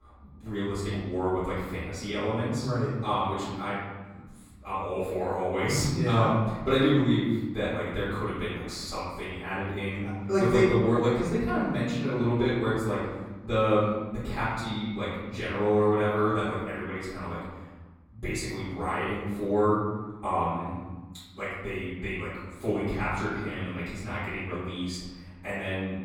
realistic war with like fantasy elements, right? Um, which I, I'm all for always. Yeah. Um, but I do believe that like there could have been like something added in uh, like with they- like the war, like because they kind of mention it a little bit where it's like the the captive like general or whatever that like everybody's kind of like basically rioting for um like they they like fully captured him and like he's not getting released and then